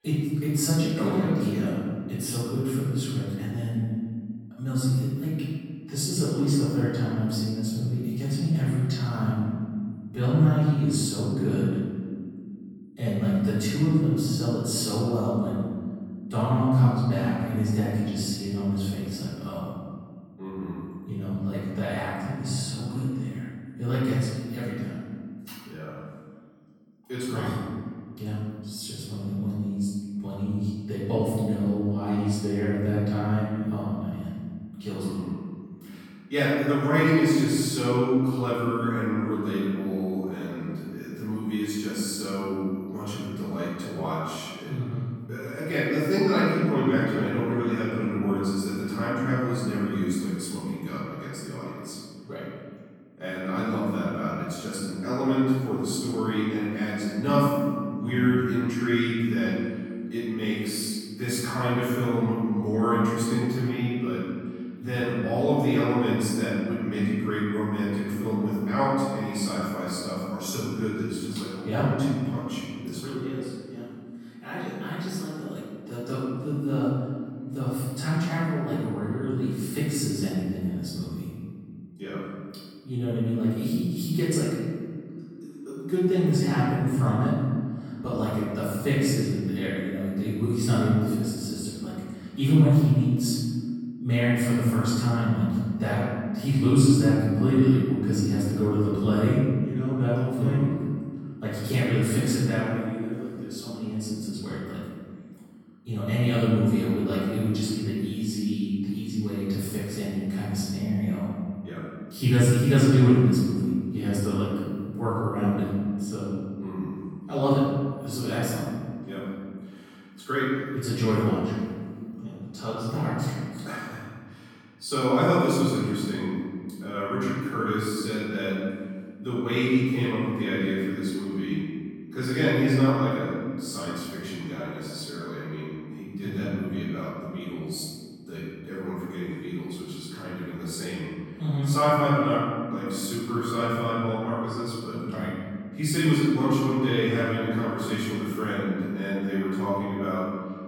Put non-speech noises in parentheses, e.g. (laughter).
It's it's such a element. good idea it's so good for the script and then Millsy, it like this is at least the third time I've seen this movie. It gets me every time. Bill Nighy is so good, and like the two of them sell it so well. When domino comes back, and his dad can just see it on his face, like oh, mm-hmm. you know, like the acting is so good there. It like gets me every time. Yeah, it's great. Oh. Yeah, it's just when he, when he's when he they both know why he's there at that time. Oh man. Kills Mm -hmm. me. Yeah, the writing is just so clever and relatable, and the movie is just so much of a delight to watch. Mm -hmm. Again, the thing that I keep going back to, and I don't know really how to put into words, is that the time travel is never used like a smoking gun against the audience. Right. And I love that about it. It's just an element for the story, and it adds enough weird Mm -hmm. intrigue that it makes this kind of film more interesting to me, but then mm-hmm. all of the elements that would make a great romantic film without any sci-fi stuff are so good that it's just like a yeah. one two punch this it really is yeah and i just i just like that like the the, the the the the time travel like rarely fixes anything in this movie yeah you know what i mean like he, he gets like good things happen from it but like it, the fix isn't there you know he, he's not able to fix his sister like even when he meets mary for the first time, like that, he loses that completely because he has to go to the play. You know that whole thing. Mm-hmm. Like he can't really fix it that way either. Like there's so many instances where, it's like, you know, any other movie, it would like it would just be the easy, the easy way to fix any kind of scenario. Yeah, he does. He doesn't do it in this movie. He has to like work around it. So mm-hmm. I love it. This is excellent. Yeah, it's great. It's a joy to watch. Yeah, tugs at the heartstrings. (laughs) so I thought this was interesting. Uh, Richard Curtis said that the way he came up with the idea for this movie, because again, he's not like a science fiction guy necessarily. I mean, he did mm-hmm. that movie about the Beatles, the everyone forgetting the Beatles, which is kind of in the same mm-hmm. sci-fi, but not like super sci-fi ballpark as this. But right, he said he was at lunch one day having a conversation with a friend, and they were talking about.